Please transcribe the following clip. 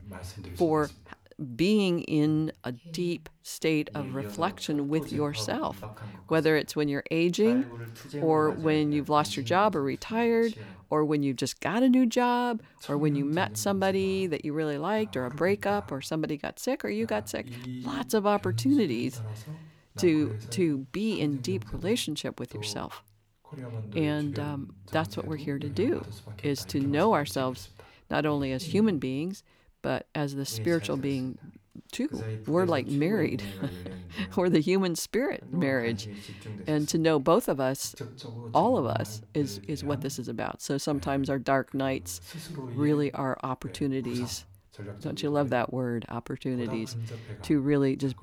for being in a deep state of reflection with yourself. Whether it's when you're aging, or when you've lost your job or retired, or when you've just got a new job, or when you met somebody that you really liked, or a breakup, or somebody got sick, or you got sick, lots of opportunities. To, to be in deep relationship with yourself and um, that's what we're here to do is to know ourselves not only as human beings but as the spiritual being too we're like married we're the human spirit marriage and to know both of us all of us is, is what this is about so sometimes our dark nights really are opportunities don't you love that word opportunities to really just